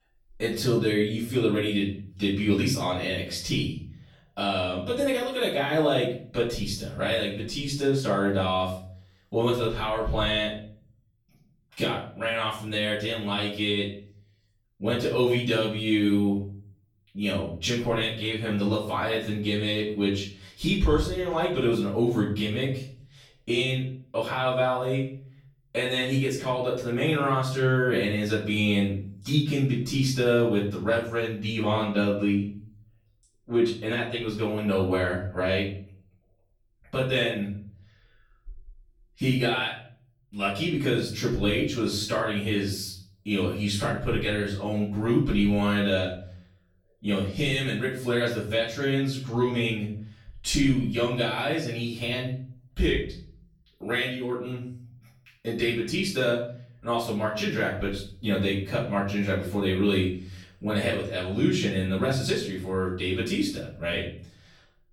until they're you feel they're ready to debut at least on NXT. Uh, but then I got to look at a guy like Batista, right? Like Batista started off, well, we went to the Power Plant, got ran off from there. Didn't like it. Went to OVW. You know, Jim Cornette gave him the Leviathan gimmick, which he personally didn't like, but it was an over gimmick in Ohio Valley. And then he gets called up to the main roster and ends up being Deacon Batista with the Reverend Devon Dudley, which and that thing was going nowhere, right? But then he got lucky because Triple H was starting his, you know, he's trying to put together his own group and he wanted to, uh, you know, him and Ric Flair as the veterans grooming two young guys, and he handpicked Randy Orton. And Dave Batista and also Mark Jindrak, but you know, they cut Mark Jindrak before they really went ahead with evolution and the rest is history for Dave Batista, right?